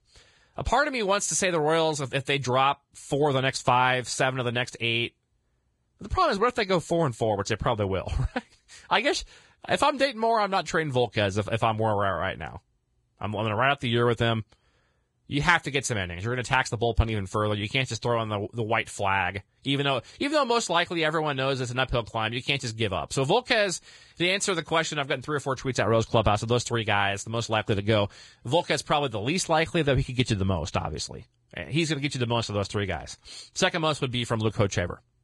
a part of me wants to say the royals, if, if they drop four of the next five, seven of the next eight, the problem is what if they go four and four, which they probably will, right? i guess if i'm dating more, i'm not trading Volquez if if i'm where we're at right now. i'm, I'm going to ride out the year with them. You have to get some innings. You're going to tax the bullpen even further. You can't just throw on the, the white flag, even though even though most likely everyone knows it's an uphill climb. You can't just give up. So Volquez, to answer the question I've gotten three or four tweets at Rose Clubhouse, of so those three guys, the most likely to go, Volquez probably the least likely that he could get you the most. Obviously, he's going to get you the most of those three guys. Second most would be from Luke Hochaver